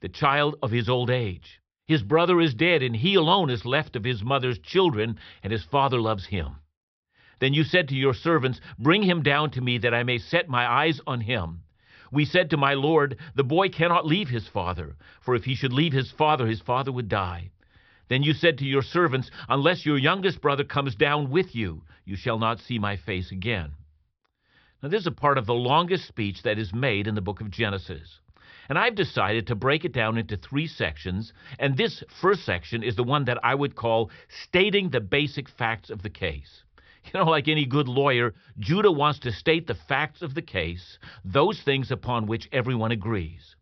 The child of his old age. His brother is dead, and he alone is left of his mother's children, and his father loves him. Then you said to your servants, Bring him down to me, that I may set my eyes on him. We said to my Lord, The boy cannot leave his father, for if he should leave his father, his father would die. Then you said to your servants, Unless your youngest brother comes down with you, you shall not see my face again. Now, this is a part of the longest speech that is made in the book of Genesis and i've decided to break it down into three sections and this first section is the one that i would call stating the basic facts of the case you know like any good lawyer judah wants to state the facts of the case those things upon which everyone agrees